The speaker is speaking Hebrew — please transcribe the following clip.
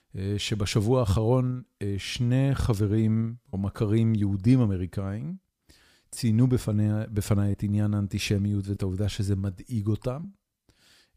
שבשבוע האחרון שני חברים או מכרים יהודים אמריקאים, ציינו בפניי בפני את עניין האנטישמיות ואת העובדה שזה מדאיג אותם.